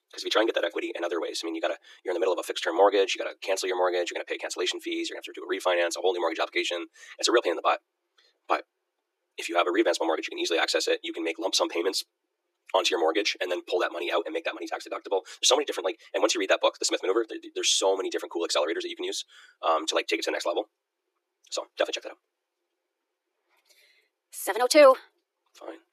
Because if you try and get that equity in other ways, I mean, you gotta you're in the middle of a fixed-term mortgage, you gotta cancel your mortgage, you're gonna pay cancellation fees, you're gonna have to do a refinance, a whole new mortgage application. It's a real pain in the butt. But if you have a readvanceable mortgage, you can easily access it. You can make lump sum payments onto your mortgage and then pull that money out and make that money tax deductible. There's so many different like, and once you read that book, The Smith Maneuver, there, there's so many different cool accelerators that you can use. Um, to like take it to the next level, so definitely check that out. Seven oh two. Fine.